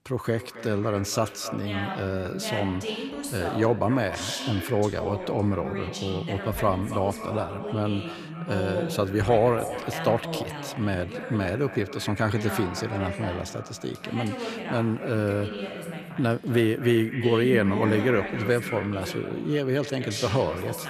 projekt eller en satsning som jobbar med en fråga och ett område och ta fram data där. Men Så att vi har ett startkit med uppgifter som kanske inte finns i den nationella statistiken. Men, men, när vi, vi går igenom och lägger upp ett webbformulär så ger vi helt enkelt behörighet